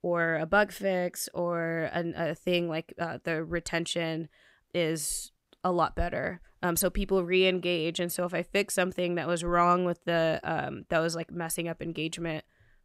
or a bug fix or an, a thing like uh, the retention is a lot better um, so people re-engage and so if i fix something that was wrong with the um, that was like messing up engagement